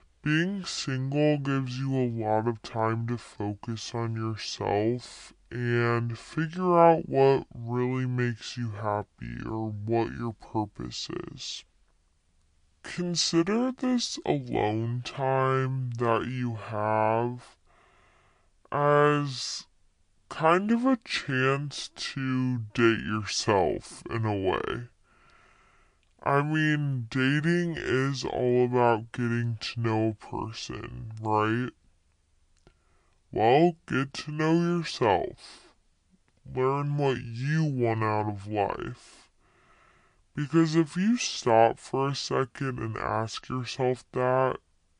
Being single gives you a lot of time to focus on yourself and figure out what really makes you happy or what your purpose is. Consider this alone time that you have as kind of a chance to date yourself in a way. I mean, dating is all about getting to know a person, right? Well, get to know yourself. Learn what you want out of life. Because if you stop for a second and ask yourself that,